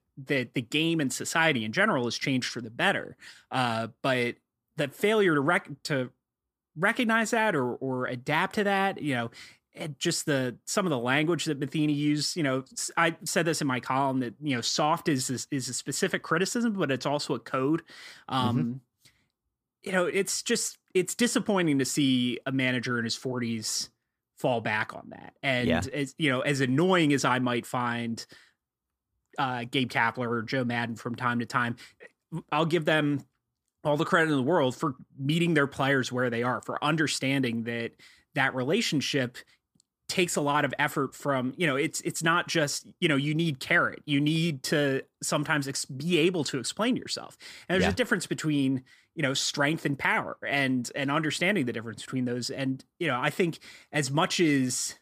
that the game and society in general has changed for the better. Uh, but the failure to rec- to recognize that or or adapt to that, you know, and just the some of the language that Matheny used, you know, I said this in my column that you know soft is is, is a specific criticism, but it's also a code. Um, mm-hmm. You know, it's just it's disappointing to see a manager in his forties. Fall back on that, and yeah. as you know, as annoying as I might find, uh, Gabe Kapler or Joe Madden from time to time, I'll give them all the credit in the world for meeting their players where they are, for understanding that that relationship takes a lot of effort from you know it's it's not just you know you need carrot you need to sometimes ex- be able to explain yourself and there's yeah. a difference between you know strength and power and and understanding the difference between those and you know i think as much as